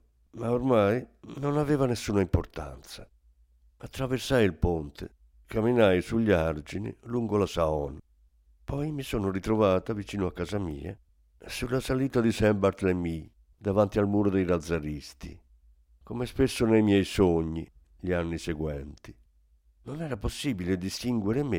ma ormai non aveva nessuna importanza. Attraversai il ponte, camminai sugli argini lungo la Saone. Poi mi sono ritrovata vicino a casa mia sulla salita di Saint-Barthélemy davanti al muro dei Razzaristi, come spesso nei miei sogni gli anni seguenti. Non era possibile distinguere